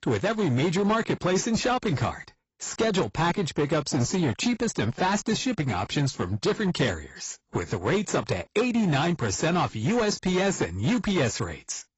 with every major marketplace and shopping cart. Schedule package pickups and see your cheapest and fastest shipping options from different carriers with rates up to 89% off USPS and UPS rates.